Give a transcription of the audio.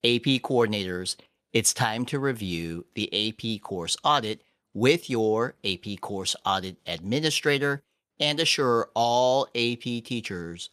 AP Coordinators it's time to review the ap course audit with your ap course audit administrator and assure all ap teachers